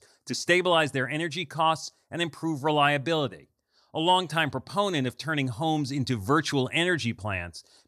to stabilize their energy costs and improve reliability. A longtime proponent of turning homes into virtual energy plants,